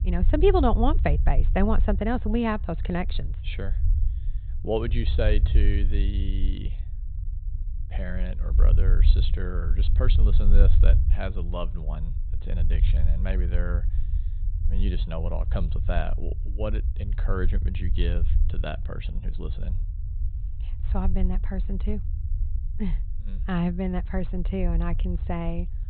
You know, some people don't want faith based, they want something else. And we have those connections. Sure. What would you say to the parent or brother or sister or just person listening to this that has a loved one that's in addiction? And maybe they're, I mean, you just know what all comes with that. What encouragement would you give to that person who's listening? So I've been that person too. I've been that person too and I can say